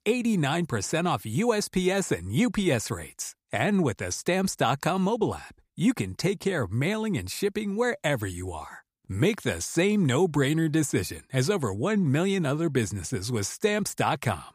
89% off USPS and UPS rates. And with the Stamps.com mobile app, you can take care of mailing and shipping wherever you are. Make the same no brainer decision as over 1 million other businesses with Stamps.com.